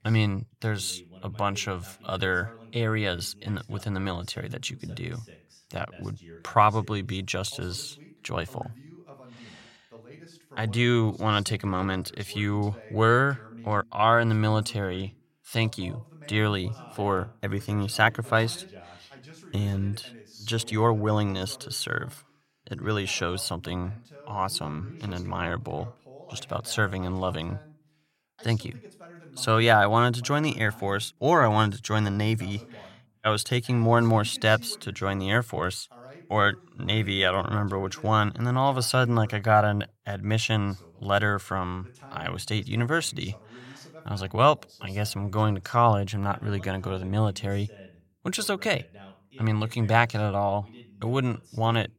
I mean, there's a bunch of other areas in the, within the military that you could do that would probably be just as joyful. I do want to take a moment. If you were or are in the military, thank you dearly for everything you sacrificed and just your willingness to serve. It really shows something awesome and admirable just about serving and loving. Thank you. So, yeah, I wanted to join the Air Force or I wanted to join the Navy. I was taking more and more steps to join the Air Force or Navy, I don't remember which one. And then all of a sudden, like I got an admission letter from Iowa State University. And I was like, well, I guess I'm going to college. I'm not really going to go to the military, which is okay. I mean, looking back at it all, I wouldn't want it